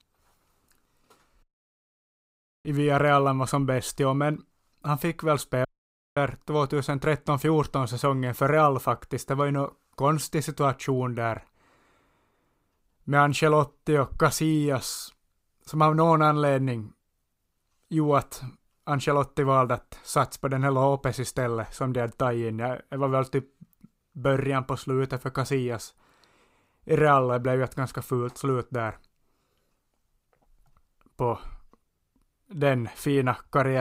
i Via real var som bäst ja, men han fick väl spel under 2013-14 säsongen för Real faktiskt. Det var en konstig situation där. Med Ancelotti och Casillas. Som av någon anledning. Jo, att Ancelotti valde att satsa på den här Lopez istället som deltar in. Det var väl typ början på slutet för Casillas. I Real blev det ett ganska fult slut där. På den fina